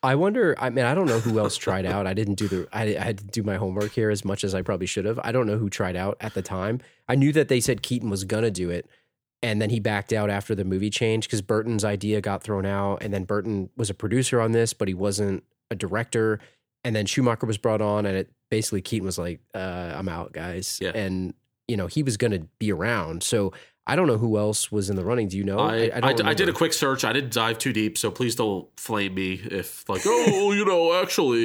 I wonder. I mean, I don't know who else tried out. I didn't do the. I, I had to do my homework here as much as I probably should have. I don't know who tried out at the time. I knew that they said Keaton was gonna do it, and then he backed out after the movie changed because Burton's idea got thrown out. And then Burton was a producer on this, but he wasn't a director. And then Schumacher was brought on, and it basically Keaton was like, uh, "I'm out, guys." Yeah. And. You know he was going to be around, so I don't know who else was in the running. Do you know? I I, I, don't I, d- I did a quick search. I didn't dive too deep, so please don't flame me if like oh you know actually